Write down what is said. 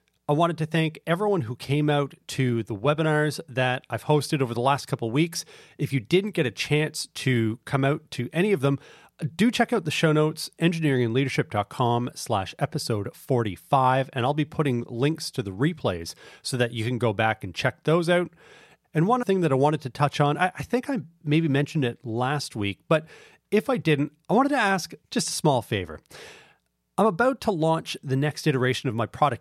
I wanted to thank everyone who came out to the webinars that I've hosted over the last couple of weeks. If you didn't get a chance to come out to any of them, do check out the show notes, engineeringandleadership.com/slash episode forty-five, and I'll be putting links to the replays so that you can go back and check those out. And one thing that I wanted to touch on, I think I maybe mentioned it last week, but if I didn't, I wanted to ask just a small favor i'm about to launch the next iteration of my